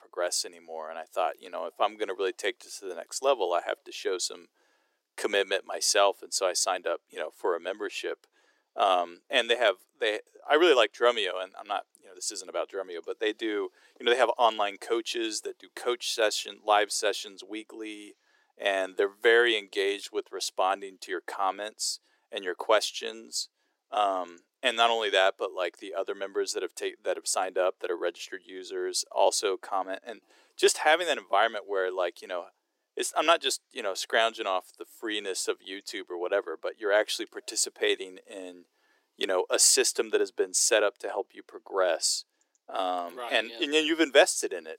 anymore and I thought, you know, if I'm gonna really take this to the next level, I have to show some commitment myself. And so I signed up, you know, for a membership. Um, and they have they I really like dromeo and I'm not, you know, this isn't about dromeo, but they do you know, they have online coaches that do coach sessions, live sessions weekly and they're very engaged with responding to your comments and your questions. Um, and not only that, but like the other members that have ta- that have signed up, that are registered users also comment. And just having that environment where like you know, it's I'm not just you know scrounging off the freeness of YouTube or whatever, but you're actually participating in, you know a system that has been set up to help you progress. Um, right, and yeah. and you've invested in it.